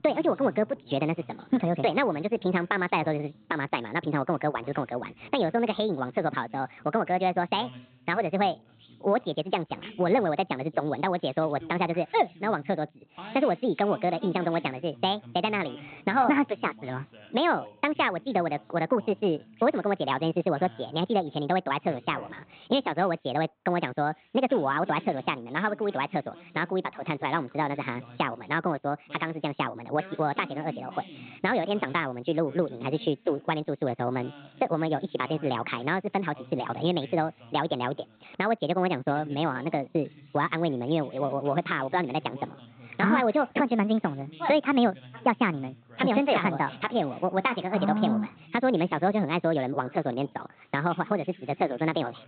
对，而且我跟我哥不觉得那是什么，嗯可以可以、okay。对，那我们就是平常爸妈在的时候就是。爸妈在嘛？那平常我跟我哥玩，就是跟我哥玩。但有时候那个黑影往厕所跑的时候，我跟我哥就会说“谁”，然后或者是会我姐姐是这样讲啊。我认为我在讲的是中文，但我姐说我当下就是“呃”，然后往厕所指。但是我自己跟我哥的印象中，我讲的是“谁谁在那里”，然后那他不是吓死了吗？没有，当下我记得我的我的故事是。我为什么跟我姐聊这件事？是我说姐，你还记得以前你都会躲在厕所吓我吗？因为小时候我姐都会跟我讲说，那个是我啊，我躲在厕所吓你们，然后她会故意躲在厕所，然后故意把头探出来，让我们知道那是他吓我们，然后跟我说他刚刚是这样吓我们的。我姐、我大姐跟二姐都会。然后有一天长大，我们去露露营还是去住外面住宿的时候，我们。这我们有一起把这件事聊开，然后是分好几次聊的，因为每一次都聊一点聊一点。然后我姐就跟我讲说，没有啊，那个是我要安慰你们，因为我我我我会怕，我不知道你们在讲什么。然后后来我就、哦、突然觉得蛮惊悚的，所以他没有要吓你们。他没有真的有看到，他骗我，我我大姐跟二姐都骗我们、哦。他说你们小时候就很爱说有人往厕所里面走，然后或或者是指着厕所说那边